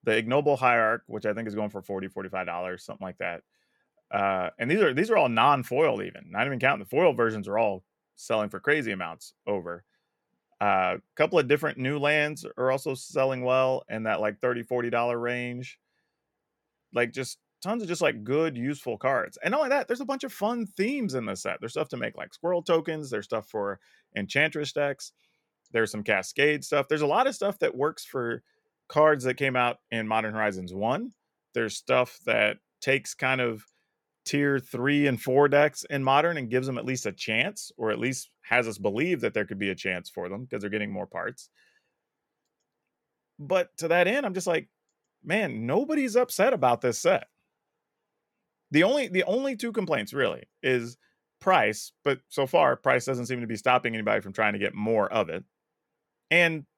the ignoble hierarchy which i think is going for 40 45 dollars something like that uh, and these are these are all non foil even not even counting the foil versions are all selling for crazy amounts over a uh, couple of different new lands are also selling well in that like $30, $40 range. Like just tons of just like good, useful cards. And all that, there's a bunch of fun themes in the set. There's stuff to make like squirrel tokens. There's stuff for enchantress decks. There's some cascade stuff. There's a lot of stuff that works for cards that came out in Modern Horizons 1. There's stuff that takes kind of tier 3 and 4 decks in modern and gives them at least a chance or at least has us believe that there could be a chance for them because they're getting more parts. But to that end, I'm just like, man, nobody's upset about this set. The only the only two complaints really is price, but so far price doesn't seem to be stopping anybody from trying to get more of it. And